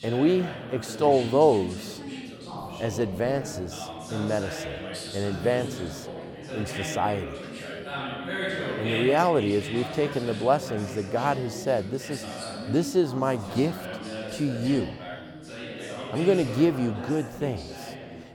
And we extol those as advances in medicine and advances in society. And the reality is, we've taken the blessings that God has said, This is, this is my gift to you. I'm going to give you good things.